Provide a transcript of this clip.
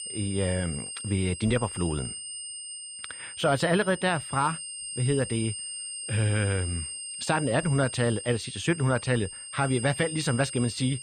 i, øh, ved floden. Så altså allerede derfra, hvad hedder det? Øh, starten af 1800-tallet eller sidste 1700-tallet har vi i hvert fald ligesom, hvad skal man sige,